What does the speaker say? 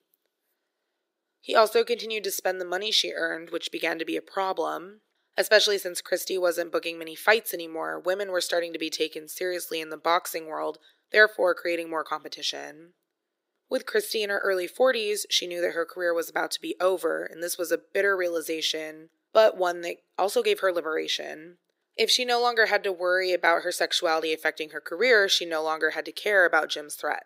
He also continued to spend the money she earned, which began to be a problem. Especially since Christy wasn't booking many fights anymore, women were starting to be taken seriously in the boxing world, therefore creating more competition. With Christy in her early 40s, she knew that her career was about to be over, and this was a bitter realization, but one that also gave her liberation. If she no longer had to worry about her sexuality affecting her career, she no longer had to care about Jim's